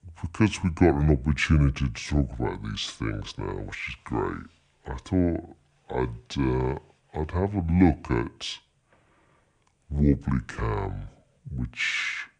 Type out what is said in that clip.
because we've got an opportunity to talk about these things now, which is great. I thought I'd uh, I'd have a look at wobbly cam, which uh,